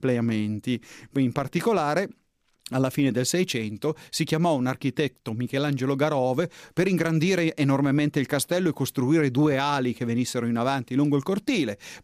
in particolare alla fine del Seicento si chiamò un architetto Michelangelo Garove per ingrandire enormemente il castello e costruire due ali che venissero in avanti lungo il cortile